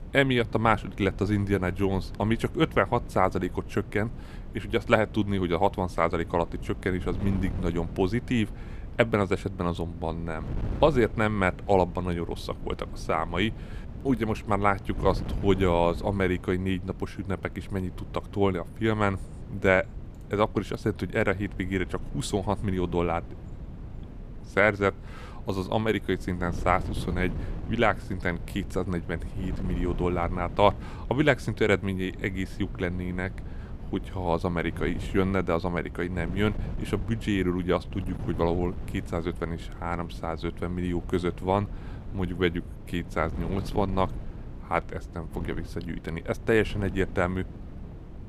Emiatt a második lett az Indiana Jones, ami csak 56%-ot csökkent, és ugye azt lehet tudni, hogy a 60% alatti csökkenés az mindig nagyon pozitív, ebben az esetben azonban nem. Azért nem, mert alapban nagyon rosszak voltak a számai. Ugye most már látjuk azt, hogy az amerikai négy napos ünnepek is mennyit tudtak tolni a filmen, de ez akkor is azt jelenti, hogy erre a hétvégére csak 26 millió dollárt szerzett, azaz amerikai szinten 121, világszinten 247 millió dollárnál tart. A világszintű eredményei egész lyuk lennének, hogyha az amerikai is jönne, de az amerikai nem jön, és a büdzséről ugye azt tudjuk, hogy valahol 250 és 350 millió között van, mondjuk vegyük 280-nak, hát ezt nem fogja visszagyűjteni. Ez teljesen egyértelmű,